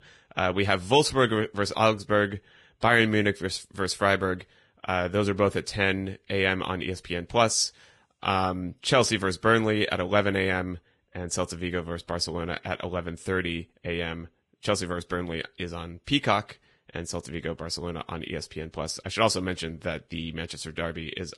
we have Wolfsburg versus Augsburg, Bayern Munich versus, versus Freiburg. Uh, those are both at ten a.m. on ESPN Plus. Um, Chelsea versus Burnley at eleven a.m. and Celta Vigo versus Barcelona at eleven thirty a.m. Chelsea versus Burnley is on Peacock. And Celta Vigo Barcelona on ESPN Plus. I should also mention that the Manchester Derby is